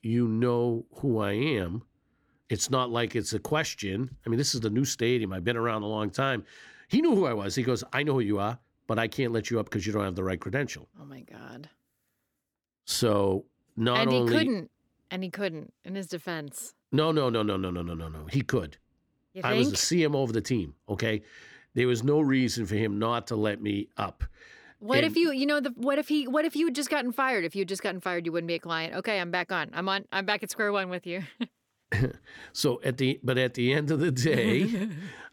You know who I am. It's not like it's a question. I mean, this is the new stadium. I've been around a long time. He knew who I was. He goes, I know who you are, but I can't let you up because you don't have the right credential. Oh my God. So no And he only... couldn't. And he couldn't in his defense. No, no, no, no, no, no, no, no, no. He could. You think? I was the CMO of the team, okay? There was no reason for him not to let me up. What if you you know the what if he what if you had just gotten fired? If you had just gotten fired, you wouldn't be a client. Okay, I'm back on. I'm on I'm back at square one with you. So at the but at the end of the day,